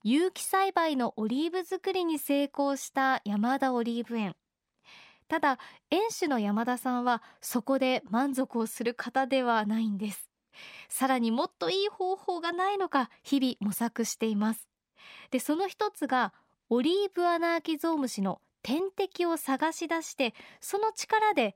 有機栽培のオリーブ作りに成功した山田オリーブ園ただ園種の山田さんはそこで満足をする方ではないんですさらにもっといい方法がないのか日々模索していますでその一つがオリーブアナーキゾウムシの天敵を探し出してその力で